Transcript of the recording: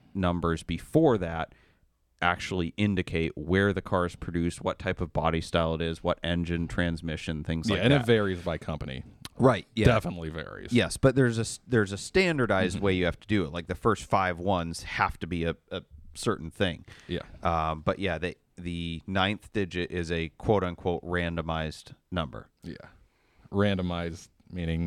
numbers before that actually indicate where the car is produced, what type of body style it is, what engine, transmission, things yeah, like and that. And it varies by company. Right. Yeah. Definitely varies. Yes. But there's a, there's a standardized mm-hmm. way you have to do it. Like the first five ones have to be a, a certain thing. Yeah. Um, but yeah, the, the ninth digit is a quote unquote randomized number. Yeah. Randomized, meaning